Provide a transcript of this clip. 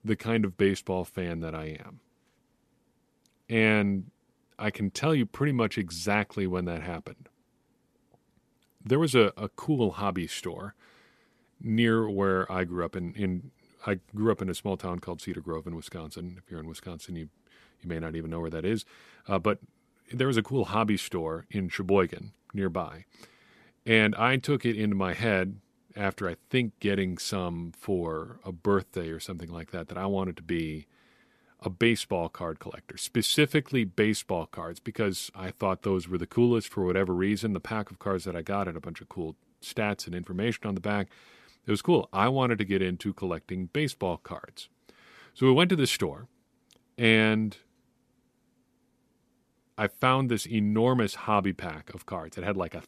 the kind of baseball fan that I am. And I can tell you pretty much exactly when that happened. There was a a cool hobby store. Near where I grew up, in in I grew up in a small town called Cedar Grove in Wisconsin. If you're in Wisconsin, you you may not even know where that is, uh, but there was a cool hobby store in Sheboygan nearby, and I took it into my head after I think getting some for a birthday or something like that that I wanted to be a baseball card collector, specifically baseball cards, because I thought those were the coolest for whatever reason. The pack of cards that I got had a bunch of cool stats and information on the back it was cool i wanted to get into collecting baseball cards so we went to the store and i found this enormous hobby pack of cards it had like a